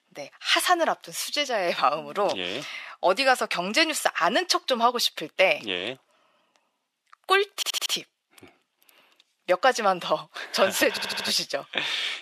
네 하산을 앞둔 수제자의 마음으로 음, 예. 어디 가서 경제뉴스 아는 척좀 하고 싶을 때 예. 꿀팁 몇 가지만 더 전수해 주시죠.